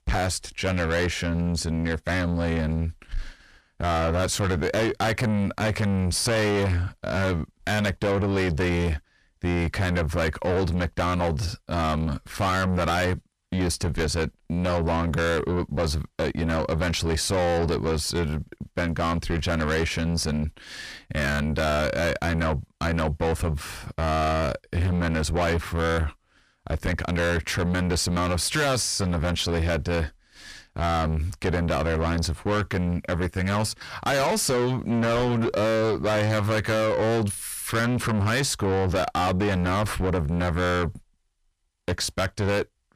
past generations and your family and uh that sort of i, I can i can say uh, anecdotally the the kind of like old mcdonald's um farm that i used to visit no longer was uh, you know eventually sold it was it had been gone through generations and and uh i, I know I know both of uh, him and his wife were, I think, under a tremendous amount of stress and eventually had to um, get into other lines of work and everything else. I also know uh, I have like a old friend from high school that oddly enough would have never expected it